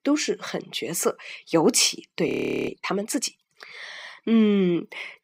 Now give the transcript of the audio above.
都是狠角色，尤其对他们自己。嗯